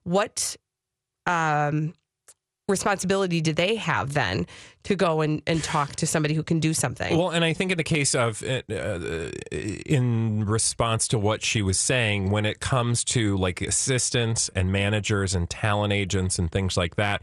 What um, responsibility do they have then? To go and and talk to somebody who can do something. Well, and I think in the case of uh, in response to what she was saying, when it comes to like assistants and managers and talent agents and things like that,